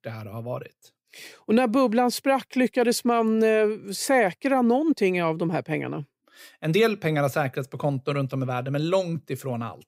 det här har varit. Och När bubblan sprack, lyckades man säkra någonting av de här pengarna? En del pengar har säkrats på konton runt om i världen, men långt ifrån